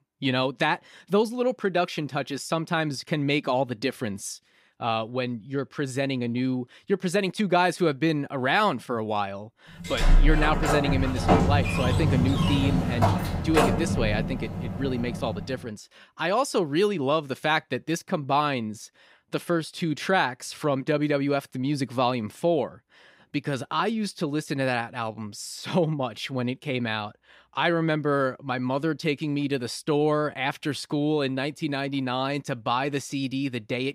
You know, that those little production touches sometimes can make all the difference uh, when you're presenting a new you're presenting two guys who have been around for a while, but you're now presenting him in this new light. So I think a new theme and doing it this way, I think it it really makes all the difference. I also really love the fact that this combines the first two tracks from WWF the music volume 4. Because I used to listen to that album so much when it came out. I remember my mother taking me to the store after school in 1999 to buy the CD the day